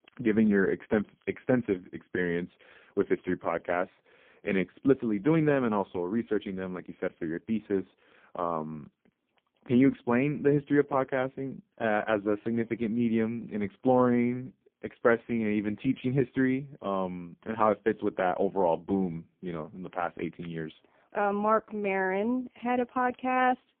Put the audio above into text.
given your extens- extensive experience with history podcasts and explicitly doing them and also researching them like you said for your thesis um, can you explain the history of podcasting uh, as a significant medium in exploring Expressing and even teaching history um, and how it fits with that overall boom, you know, in the past 18 years. Uh, Mark Marin had a podcast.